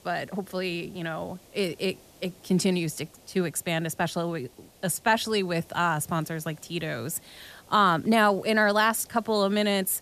but hopefully, you know it it, it continues to, to expand, especially especially with uh, sponsors like Tito's. Um, now, in our last couple of minutes,